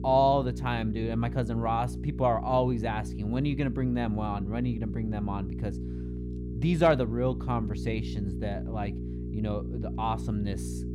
all the time, dude. And my cousin Ross. People are always asking, "When are you gonna bring them on? When are you gonna bring them on?" Because these are the real conversations that, like, you know, the awesomeness